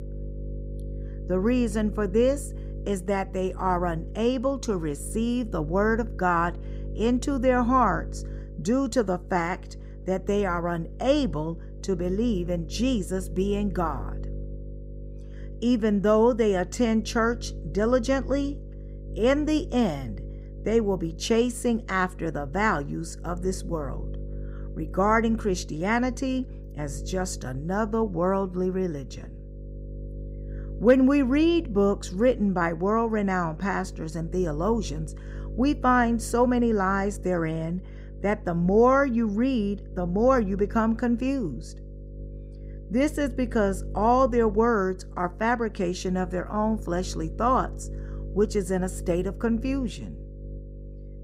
The reason for this is that they are unable to receive the Word of God into their hearts due to the fact that they are unable to believe in Jesus being God. Even though they attend church diligently, in the end, they will be chasing after the values of this world, regarding Christianity as just another worldly religion. When we read books written by world renowned pastors and theologians, we find so many lies therein that the more you read, the more you become confused. This is because all their words are fabrication of their own fleshly thoughts, which is in a state of confusion.